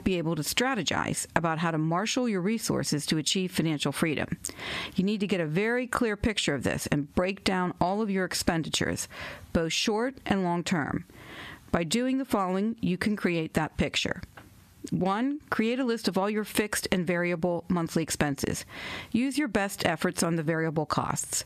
be able to strategize about how to marshal your resources to achieve financial freedom. You need to get a very clear picture of this and break down all of your expenditures, both short and long term. By doing the following, you can create that picture. One, create a list of all your fixed and variable monthly expenses, use your best efforts on the variable costs.